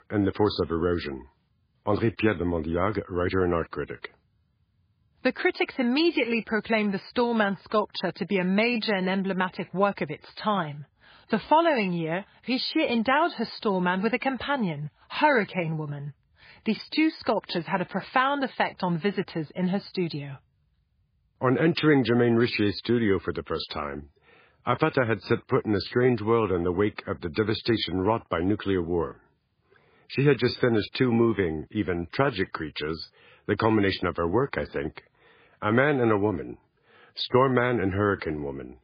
and the force of erosion. Henri Pierre de Mondiague, writer and art critic. The critics immediately proclaim the Storm Man sculpture to be a major and emblematic work of its time the following year richier endowed her storm man with a companion hurricane woman these two sculptures had a profound effect on visitors in her studio. on entering germaine richier's studio for the first time arfata had set foot in a strange world in the wake of the devastation wrought by nuclear war she had just finished two moving even tragic creatures the culmination of her work i think a man and a woman storm man and hurricane woman.